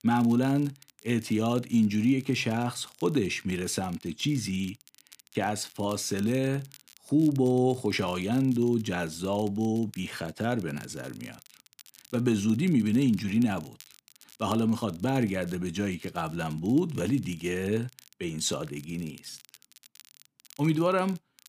معمولا اعتیاد اینجوریه که شخص خودش میره سمت چیزی که از فاصله خوب و خوشایند و جذاب و بیخطر به نظر میاد و به زودی میبینه اینجوری نبود و حالا میخواد برگرده به جایی که قبلا بود ولی دیگه به این سادگی نیست امیدوارم